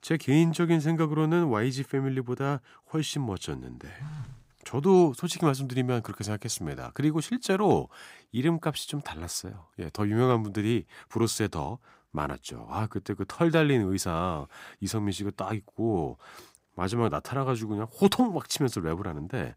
제 개인적인 생각으로는 YG 패밀리보다 훨씬 멋졌는데, 저도 솔직히 말씀드리면 그렇게 생각했습니다. 그리고 실제로 이름값이 좀 달랐어요. 더 유명한 분들이 브로스에 더 많았죠 아, 그때 그털 달린 의상 이성민 씨가딱 있고 마지막에 나타나 가지고 그냥 호통 막 치면서 랩을 하는데